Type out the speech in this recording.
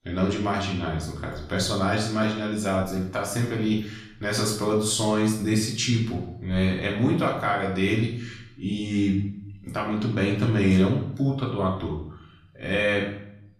Né? Não de marginais, no caso. Personagens marginalizados. Ele está sempre ali nessas produções desse tipo. Né? É muito a cara dele. E tá muito bem também. Ele é um puta do um ator. É...